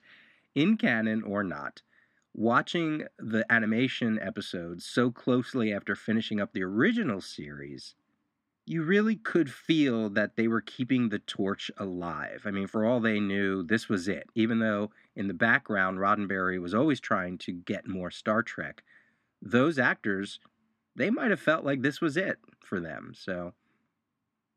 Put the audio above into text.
in canon or not, watching the animation episodes so closely after finishing up the original series, you really could feel that they were keeping the torch alive. I mean, for all they knew, this was it. Even though in the background, Roddenberry was always trying to get more Star Trek, those actors. They might have felt like this was it for them. So